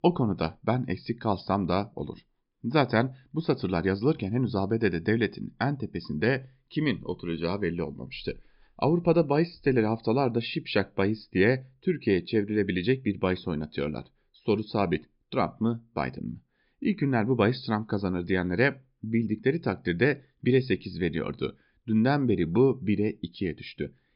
o konuda ben eksik kalsam da olur. Zaten bu satırlar yazılırken henüz ABD'de devletin en tepesinde kimin oturacağı belli olmamıştı. Avrupa'da bahis siteleri haftalarda şipşak bahis diye Türkiye'ye çevrilebilecek bir bahis oynatıyorlar. Soru sabit Trump mı Biden mı? İlk günler bu bahis Trump kazanır diyenlere bildikleri takdirde 1'e 8 veriyordu. Dünden beri bu 1'e 2'ye düştü.